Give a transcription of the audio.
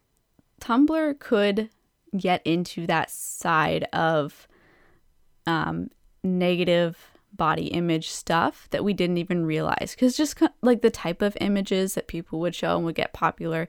Tumblr could get into that side of um, negative body image stuff that we didn't even realize because just like the type of images that people would show and would get popular